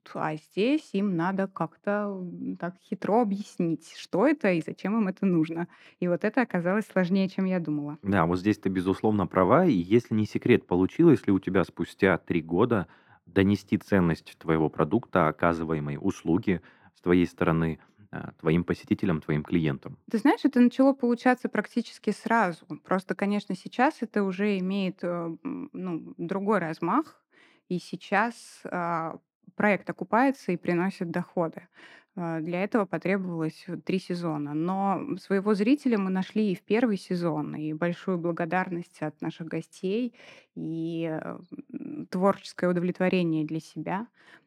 А здесь им надо как-то так хитро объяснить, что это и зачем им это нужно. И вот это оказалось сложнее, чем я думала. Да, вот здесь ты, безусловно, права. И если не секрет, получилось ли у тебя спустя три года донести ценность твоего продукта, оказываемой услуги с твоей стороны, твоим посетителям, твоим клиентам. Ты знаешь, это начало получаться практически сразу. Просто, конечно, сейчас это уже имеет ну, другой размах. И сейчас... Проект окупается и приносит доходы. Для этого потребовалось три сезона. Но своего зрителя мы нашли и в первый сезон, и большую благодарность от наших гостей, и творческое удовлетворение для себя.